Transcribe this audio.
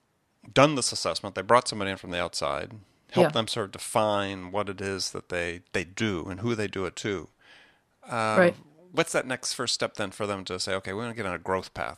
done this assessment, they brought somebody in from the outside, help yeah. them sort of define what it is that they they do and who they do it to. Uh, right. What's that next first step then for them to say okay we want to get on a growth